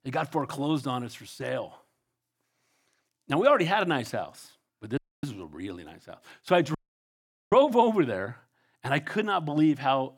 It got foreclosed on us for sale. Now, we already had a nice house, but this was a really nice house. So I drove over there and I could not believe how